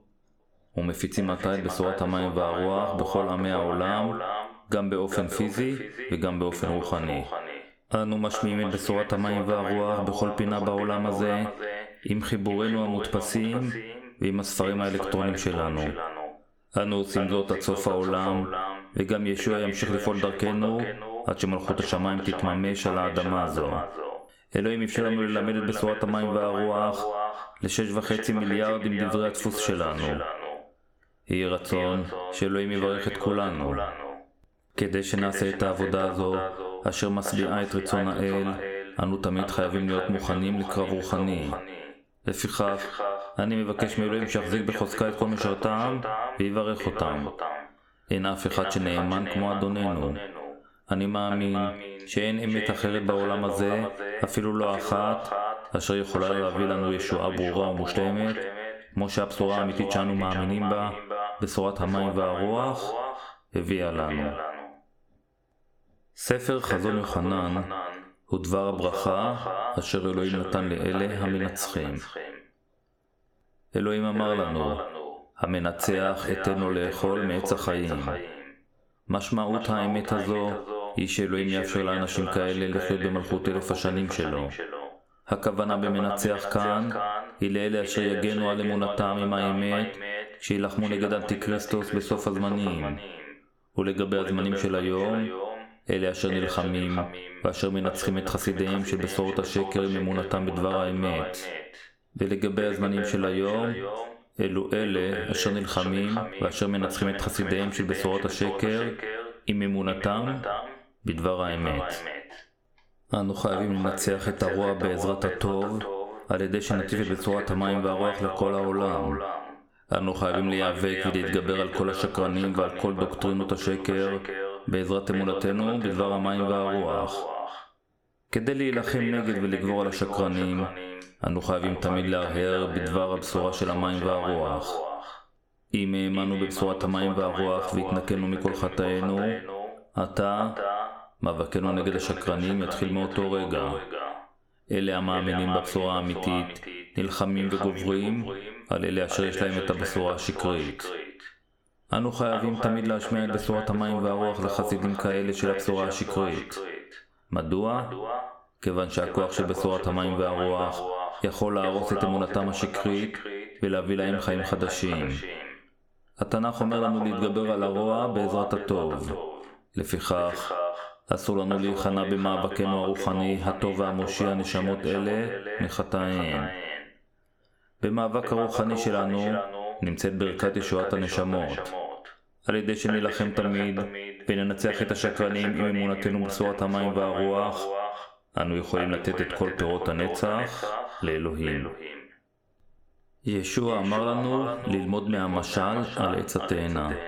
ומפיצים עתה את בשורת המים והרוח בכל עמי העולם. גם באופן פיזי וגם באופן רוחני. אנו משמיעים את בשורת המים והרוח בכל פינה בעולם הזה, עם חיבורינו המודפסים ועם הספרים האלקטרונים שלנו. אנו עושים זאת עד סוף העולם, וגם ישוע ימשיך לפעול דרכנו עד שמלכות השמיים תתממש על האדמה הזו. אלוהים אפשר לנו ללמד את בשורת המים והרוח לשש וחצי מיליארד עם דברי הדפוס שלנו. יהי רצון שאלוהים יברך את כולנו. כדי שנעשה את העבודה הזו, אשר משביעה את רצון האל, אנו תמיד חייבים להיות מוכנים לקרב רוחני. לפיכך, אני מבקש מאלוהים שיחזיק בחוזקה את כל משרתם, ויברך אותם. אין אף אחד שנאמן כמו אדוננו. אני מאמין שאין אמת אחרת בעולם הזה, אפילו לא אחת, אשר יכולה להביא לנו ישועה ברורה ומושלמת, כמו שהבשורה האמיתית שאנו מאמינים בה, בשורת המים והרוח, הביאה לנו. ספר חזון יוחנן הוא דבר הברכה אשר אלוהים נתן לאלה המנצחים. אלוהים אמר לנו, המנצח אתנו לאכול מעץ החיים. משמעות האמת הזו היא שאלוהים יאפשר לאנשים כאלה לחיות במלכות אלף השנים שלו. הכוונה במנצח כאן היא לאלה אשר יגנו על אמונתם עם האמת, שיילחמו נגד אנטי כריסטוס בסוף הזמנים. ולגבי הזמנים של היום, אלה אשר נלחמים, ואשר מנצחים את חסידיהם של בשורות השקר עם אמונתם בדבר האמת. ולגבי הזמנים של היום, אלו אלה אשר נלחמים, ואשר מנצחים את חסידיהם של בשורות השקר עם אמונתם בדבר האמת. אנו חייבים לנצח את הרוע בעזרת הטוב, על ידי שנטיף את בשורת המים והרוח לכל העולם. אנו חייבים להיאבק ולהתגבר על כל השקרנים ועל כל דוקטרינות השקר, בעזרת אמונתנו בדבר המים והרוח. כדי להילחם נגד ולגבור על השקרנים, אנו חייבים תמיד להרהר בדבר הבשורה של המים והרוח. אם האמנו בבשורת המים והרוח והתנקנו מכל חטאינו עתה מאבקנו נגד השקרנים יתחיל מאותו רגע. אלה המאמינים בבשורה האמיתית, נלחמים וגוברים על אלה אשר יש להם את הבשורה השקרית. אנו חייבים תמיד להשמיע את בשורת המים והרוח לחסידים כאלה של הבשורה השקרית. מדוע? כיוון שהכוח של בשורת המים והרוח יכול להרוס את אמונתם השקרית ולהביא להם חיים חדשים. התנ״ך אומר לנו להתגבר על הרוע בעזרת הטוב. לפיכך, אסור לנו להיכנע במאבקנו הרוחני, הטוב והמושיע נשמות אלה מחטאיהן. במאבק הרוחני שלנו, נמצאת ברכת ישועת הנשמות. על ידי שנילחם תמיד וננצח את השקרנים עם אמונתנו בצורת המים והרוח, אנו יכולים לתת את כל פירות הנצח לאלוהים. ישוע אמר לנו ללמוד מהמשל על עץ התאנה.